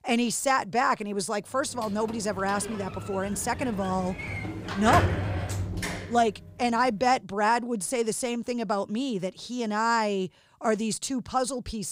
and he sat back and he was like first of all nobody's ever asked me that before and second of all no like and i bet brad would say the same thing about me that he and i are these two puzzle